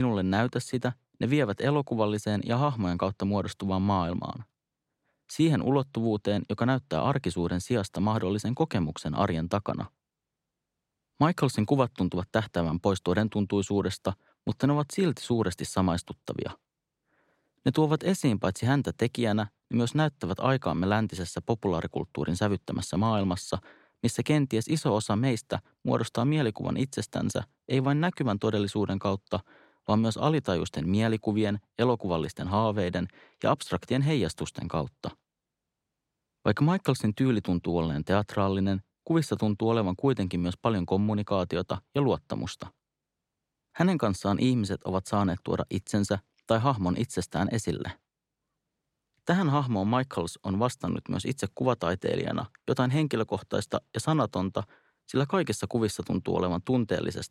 näytä sitä, ne vievät elokuvalliseen ja hahmojen kautta muodostuvaan maailmaan siihen ulottuvuuteen, joka näyttää arkisuuden sijasta mahdollisen kokemuksen arjen takana. Michaelsin kuvat tuntuvat tähtävän poistuuden tuntuisuudesta, mutta ne ovat silti suuresti samaistuttavia. Ne tuovat esiin paitsi häntä tekijänä, ne myös näyttävät aikaamme läntisessä populaarikulttuurin sävyttämässä maailmassa, missä kenties iso osa meistä muodostaa mielikuvan itsestänsä, ei vain näkyvän todellisuuden kautta, vaan myös alitajusten mielikuvien, elokuvallisten haaveiden ja abstraktien heijastusten kautta. Vaikka Michaelsin tyyli tuntuu olleen teatraallinen, kuvissa tuntuu olevan kuitenkin myös paljon kommunikaatiota ja luottamusta. Hänen kanssaan ihmiset ovat saaneet tuoda itsensä tai hahmon itsestään esille. Tähän hahmoon Michaels on vastannut myös itse kuvataiteilijana jotain henkilökohtaista ja sanatonta, sillä kaikissa kuvissa tuntuu olevan